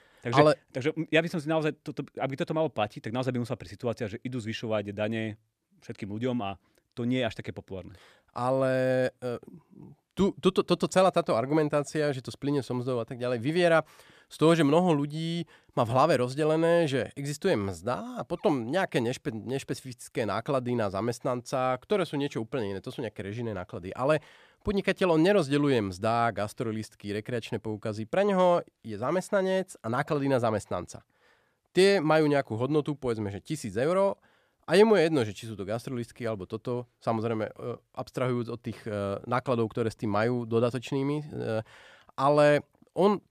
Takže, ale... takže ja by som si naozaj, to, to, aby toto malo platiť, tak naozaj by musela pri situácii, že idú zvyšovať dane všetkým ľuďom a to nie je až také populárne. Ale toto tu, tu, tu, tu, tu, celá táto argumentácia, že to splíne som zdov a tak ďalej, vyviera z toho, že mnoho ľudí má v hlave rozdelené, že existuje mzda a potom nejaké nešpe, nešpecifické náklady na zamestnanca, ktoré sú niečo úplne iné, to sú nejaké režijné náklady. Ale Podnikateľom nerozdeľujem mzda, gastrolistky, rekreačné poukazy. Pre ňoho je zamestnanec a náklady na zamestnanca. Tie majú nejakú hodnotu, povedzme, že tisíc eur. A jemu je mu jedno, že či sú to gastrolistky alebo toto. Samozrejme, abstrahujúc od tých nákladov, ktoré s tým majú dodatočnými. Ale on